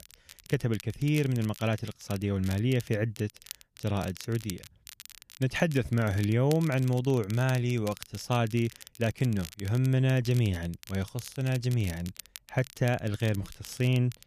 كتب الكثير من المقالات الاقتصادية والمالية في عدة جرائد سعودية نتحدث معه اليوم عن موضوع مالي واقتصادي لكنه يهمنا جميعا ويخصنا جميعا حتى الغير مختصين